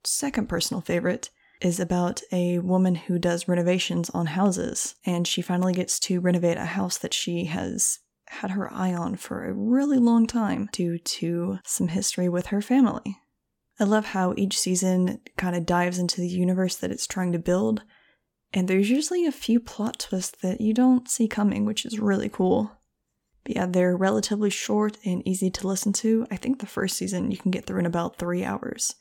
second personal favorite, is about a woman who does renovations on houses and she finally gets to renovate a house that she has. Had her eye on for a really long time due to some history with her family. I love how each season kind of dives into the universe that it's trying to build, and there's usually a few plot twists that you don't see coming, which is really cool. But yeah, they're relatively short and easy to listen to. I think the first season you can get through in about three hours,